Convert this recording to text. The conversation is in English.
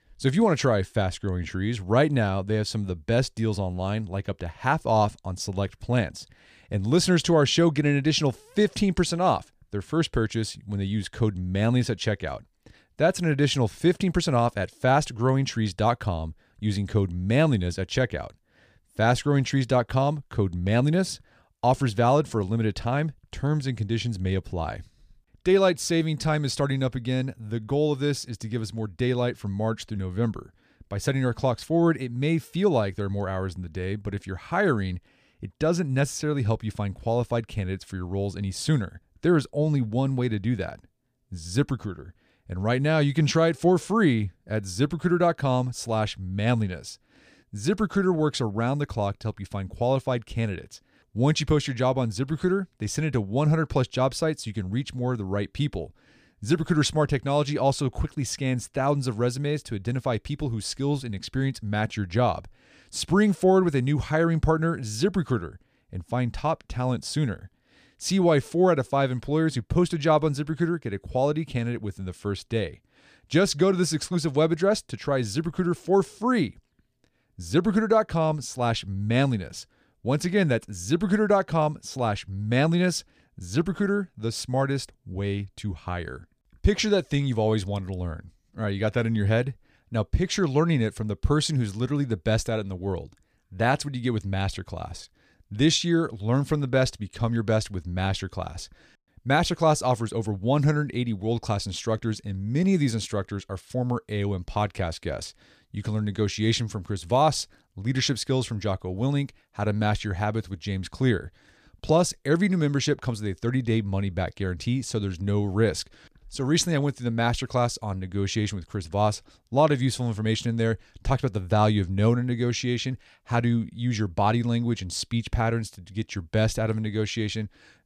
So, if you want to try fast growing trees, right now they have some of the best deals online, like up to half off on select plants. And listeners to our show get an additional 15% off their first purchase when they use code manliness at checkout. That's an additional 15% off at fastgrowingtrees.com using code manliness at checkout. Fastgrowingtrees.com, code manliness. Offers valid for a limited time, terms and conditions may apply. Daylight saving time is starting up again. The goal of this is to give us more daylight from March through November. By setting our clocks forward, it may feel like there are more hours in the day, but if you're hiring, it doesn't necessarily help you find qualified candidates for your roles any sooner. There is only one way to do that ZipRecruiter. And right now, you can try it for free at ziprecruiter.com/slash manliness. ZipRecruiter works around the clock to help you find qualified candidates. Once you post your job on ZipRecruiter, they send it to 100-plus job sites so you can reach more of the right people. ZipRecruiter's smart technology also quickly scans thousands of resumes to identify people whose skills and experience match your job. Spring forward with a new hiring partner, ZipRecruiter, and find top talent sooner. See why four out of five employers who post a job on ZipRecruiter get a quality candidate within the first day. Just go to this exclusive web address to try ZipRecruiter for free. ZipRecruiter.com manliness. Once again, that's ziprecruiter.com/slash/manliness. Ziprecruiter, the smartest way to hire. Picture that thing you've always wanted to learn. All right, you got that in your head. Now picture learning it from the person who's literally the best at it in the world. That's what you get with MasterClass. This year, learn from the best to become your best with MasterClass. Masterclass offers over 180 world class instructors, and many of these instructors are former AOM podcast guests. You can learn negotiation from Chris Voss, leadership skills from Jocko Willink, how to master your habits with James Clear. Plus, every new membership comes with a 30 day money back guarantee, so there's no risk. So recently, I went through the masterclass on negotiation with Chris Voss. A lot of useful information in there. Talked about the value of knowing a negotiation, how to use your body language and speech patterns to get your best out of a negotiation.